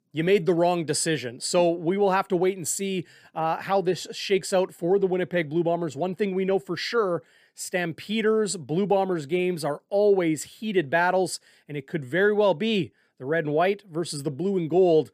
you made the wrong decision. So we will have to wait and see uh, how this shakes out for the Winnipeg Blue Bombers. One thing we know for sure Stampeders, Blue Bombers games are always heated battles, and it could very well be the red and white versus the blue and gold